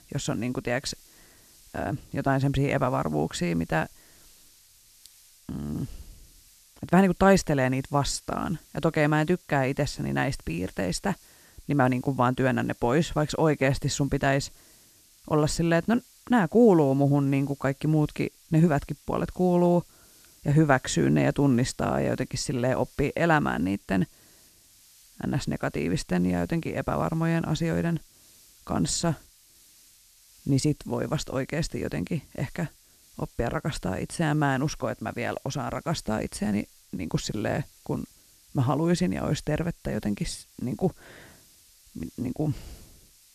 jos on niinku, jotain sellaisia epävarmuuksia, mitä... Mm, että vähän niin kuin taistelee niitä vastaan. Ja okei, mä en tykkää itsessäni näistä piirteistä, niin mä niin kuin vaan työnnän ne pois, vaikka oikeasti sun pitäisi olla silleen, että no, nämä nää kuuluu muhun, niin kuin kaikki muutkin, ne hyvätkin puolet kuuluu, ja hyväksyy ne ja tunnistaa, ja jotenkin oppii elämään niiden ns-negatiivisten ja jotenkin epävarmojen asioiden kanssa, niin sit voi vasta oikeasti jotenkin ehkä oppia rakastaa itseään. Mä en usko, että mä vielä osaan rakastaa itseäni niin kuin sillee, kun mä haluaisin ja olisi tervettä jotenkin niin kuin, niin kuin